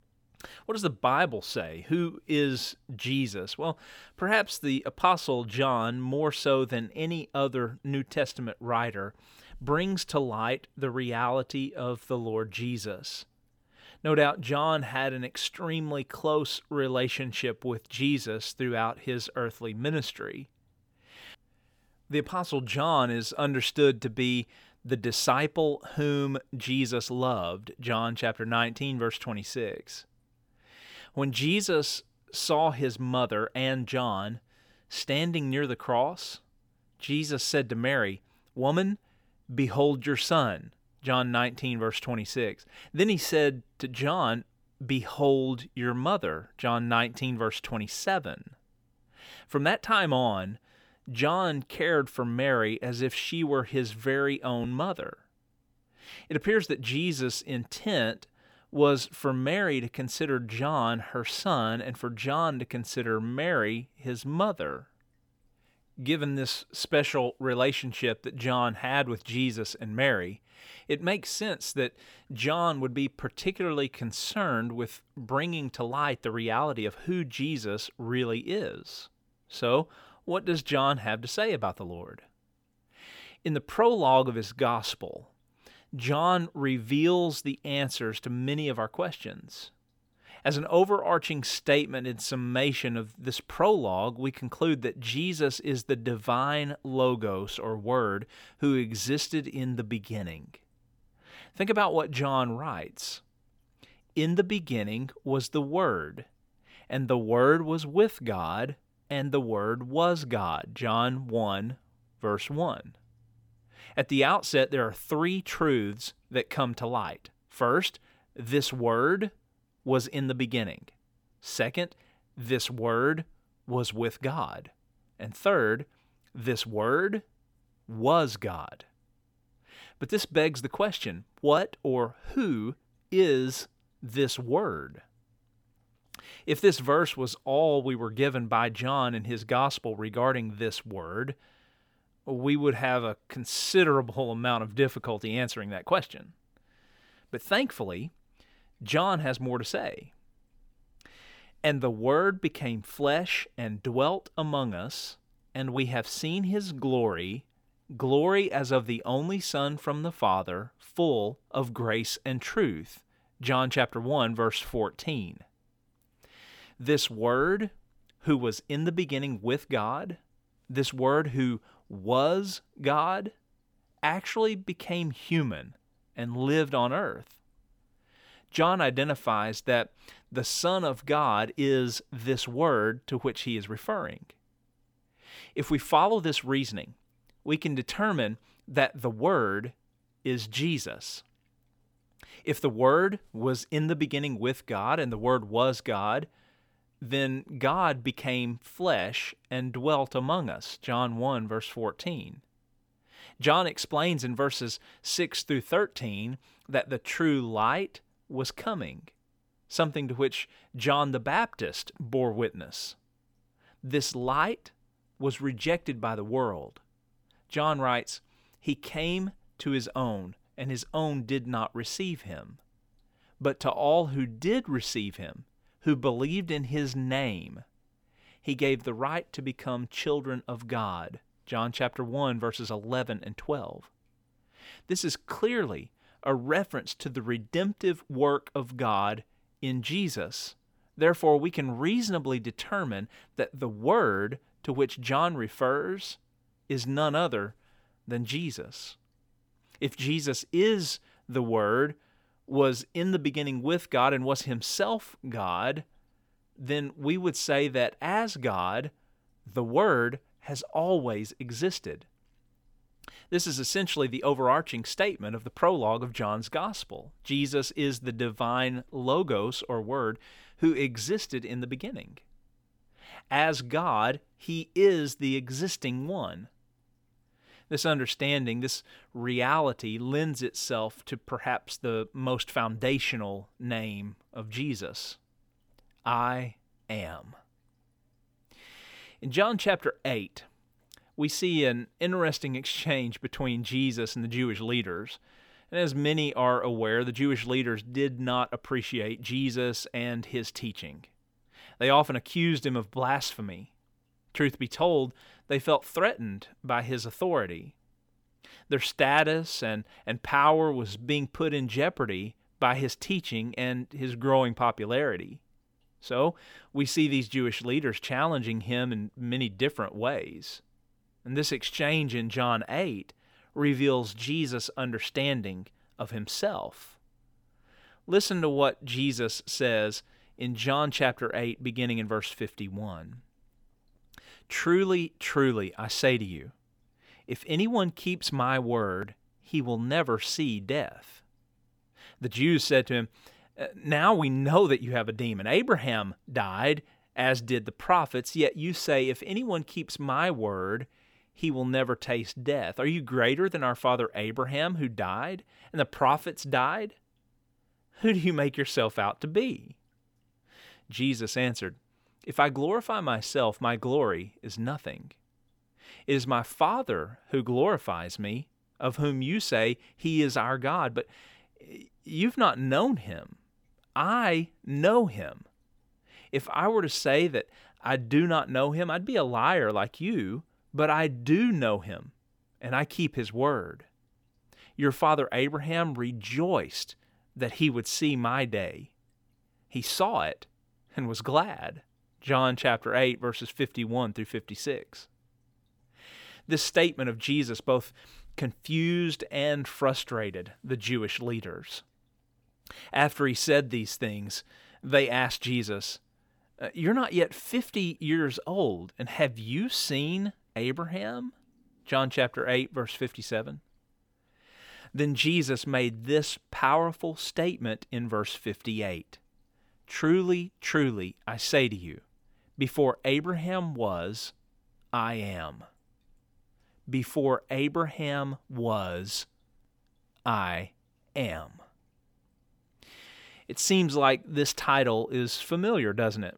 What does the Bible say who is Jesus? Well, perhaps the apostle John more so than any other New Testament writer brings to light the reality of the Lord Jesus. No doubt John had an extremely close relationship with Jesus throughout his earthly ministry. The apostle John is understood to be the disciple whom Jesus loved, John chapter 19 verse 26. When Jesus saw his mother and John standing near the cross, Jesus said to Mary, Woman, behold your son. John 19, verse 26. Then he said to John, Behold your mother. John 19, verse 27. From that time on, John cared for Mary as if she were his very own mother. It appears that Jesus' intent was for Mary to consider John her son and for John to consider Mary his mother. Given this special relationship that John had with Jesus and Mary, it makes sense that John would be particularly concerned with bringing to light the reality of who Jesus really is. So, what does John have to say about the Lord? In the prologue of his Gospel, John reveals the answers to many of our questions. As an overarching statement and summation of this prologue, we conclude that Jesus is the divine Logos or Word who existed in the beginning. Think about what John writes In the beginning was the Word, and the Word was with God, and the Word was God. John 1, verse 1. At the outset there are three truths that come to light. First, this Word was in the beginning. Second, this Word was with God. And third, this Word was God. But this begs the question, what, or who, is this Word? If this verse was all we were given by John in his gospel regarding this Word, we would have a considerable amount of difficulty answering that question but thankfully john has more to say and the word became flesh and dwelt among us and we have seen his glory glory as of the only son from the father full of grace and truth john chapter 1 verse 14 this word who was in the beginning with god this Word, who was God, actually became human and lived on earth. John identifies that the Son of God is this Word to which he is referring. If we follow this reasoning, we can determine that the Word is Jesus. If the Word was in the beginning with God and the Word was God, then god became flesh and dwelt among us john 1 verse 14 john explains in verses 6 through 13 that the true light was coming something to which john the baptist bore witness this light was rejected by the world john writes he came to his own and his own did not receive him but to all who did receive him who believed in his name he gave the right to become children of god john chapter 1 verses 11 and 12 this is clearly a reference to the redemptive work of god in jesus therefore we can reasonably determine that the word to which john refers is none other than jesus if jesus is the word was in the beginning with God and was himself God, then we would say that as God, the Word has always existed. This is essentially the overarching statement of the prologue of John's Gospel Jesus is the divine Logos, or Word, who existed in the beginning. As God, He is the existing One this understanding this reality lends itself to perhaps the most foundational name of jesus i am in john chapter eight we see an interesting exchange between jesus and the jewish leaders and as many are aware the jewish leaders did not appreciate jesus and his teaching they often accused him of blasphemy. Truth be told, they felt threatened by his authority. Their status and, and power was being put in jeopardy by his teaching and his growing popularity. So we see these Jewish leaders challenging him in many different ways. And this exchange in John 8 reveals Jesus' understanding of himself. Listen to what Jesus says in John chapter 8, beginning in verse 51 truly truly i say to you if anyone keeps my word he will never see death the jews said to him now we know that you have a demon abraham died as did the prophets yet you say if anyone keeps my word he will never taste death are you greater than our father abraham who died and the prophets died who do you make yourself out to be jesus answered if I glorify myself, my glory is nothing. It is my Father who glorifies me, of whom you say he is our God. But you've not known him. I know him. If I were to say that I do not know him, I'd be a liar like you. But I do know him, and I keep his word. Your father Abraham rejoiced that he would see my day, he saw it and was glad john chapter 8 verses 51 through 56 this statement of jesus both confused and frustrated the jewish leaders after he said these things they asked jesus you're not yet fifty years old and have you seen abraham. john chapter 8 verse 57 then jesus made this powerful statement in verse 58 truly truly i say to you. Before Abraham was, I am. Before Abraham was, I am. It seems like this title is familiar, doesn't it?